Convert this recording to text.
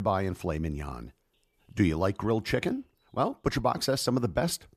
and filet mignon. Do you like grilled chicken? Well, ButcherBox has some of the best